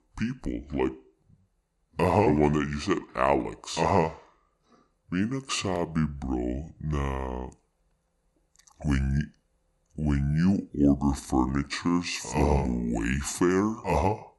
people, like uh-huh. the one that you said, Alex. Uh huh. Minak when sabi, you, bro, na when you order furnitures from uh-huh. Wayfair, uh-huh.